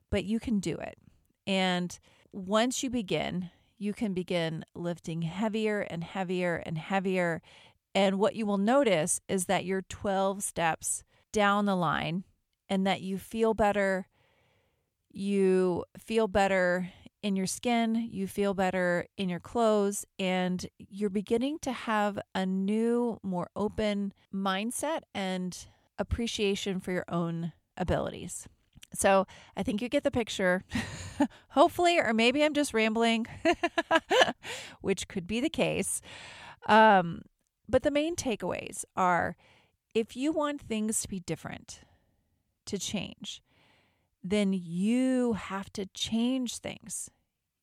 but you can do it and once you begin you can begin lifting heavier and heavier and heavier and what you will notice is that you're 12 steps down the line and that you feel better you feel better in your skin you feel better in your clothes and you're beginning to have a new more open mindset and Appreciation for your own abilities. So I think you get the picture. Hopefully, or maybe I'm just rambling, which could be the case. Um, but the main takeaways are if you want things to be different, to change, then you have to change things.